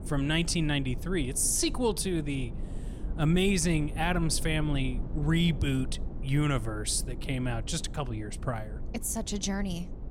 It's a sequel to the amazing Adam's Family reboot universe that came out just a couple years prior. It's such a journey.